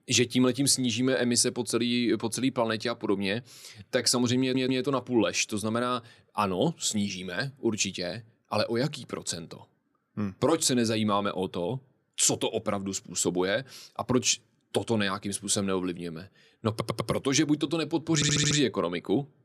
že tím letím snížíme emise po celé po planetě a podobně, tak samozřejmě je to na půl lež. To znamená, ano, snížíme určitě, ale o jaký procento? Hmm. Proč se nezajímáme o to, co to opravdu způsobuje a proč Toto nějakým způsobem neovlivňujeme. No protože buď toto nepodpoří ekonomiku,